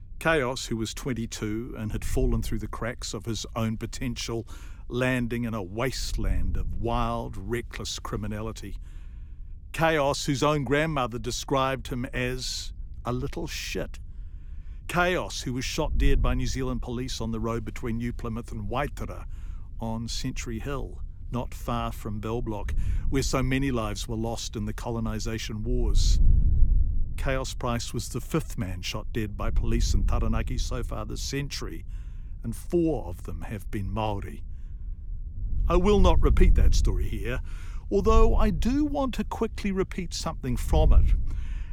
Chaos, who was twenty-two and had fallen through the cracks of his own potential, landing in a wasteland of wild, reckless criminality. Chaos whose own grandmother described him as a little shit Chaos who was shot dead by new zealand police on the road between new plymouth and waitara on century hill not far from bell block where so many lives were lost in the colonization wars chaos price was the fifth man shot dead by police in taranaki so far this century and four of them have been maori I will not repeat that story here, although I do want to quickly repeat something from it.